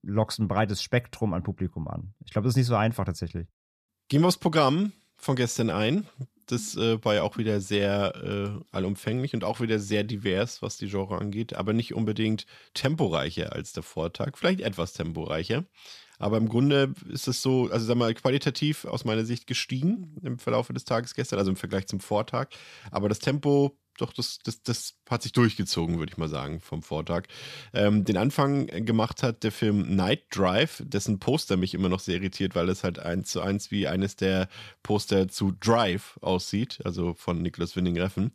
lockst ein breites Spektrum an Publikum an? Ich glaube, das ist nicht so einfach tatsächlich. Gehen wir aufs Programm von gestern ein das äh, war ja auch wieder sehr äh, allumfänglich und auch wieder sehr divers, was die Genre angeht, aber nicht unbedingt temporeicher als der Vortag, vielleicht etwas temporeicher, aber im Grunde ist es so, also sag mal qualitativ aus meiner Sicht gestiegen im Verlaufe des Tages gestern, also im Vergleich zum Vortag, aber das Tempo doch, das, das, das hat sich durchgezogen, würde ich mal sagen, vom Vortag. Ähm, den Anfang gemacht hat der Film Night Drive, dessen Poster mich immer noch sehr irritiert, weil es halt eins zu eins wie eines der Poster zu Drive aussieht, also von Nicholas Winding Refn.